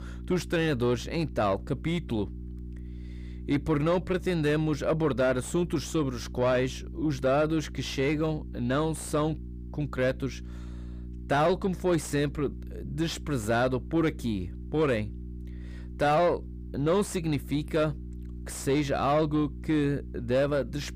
dos treinadores em tal capítulo. E por não pretendemos abordar assuntos sobre os quais os dados que chegam não são concretos, tal como foi sempre desprezado por aqui. Porém, tal não significa que seja algo que deva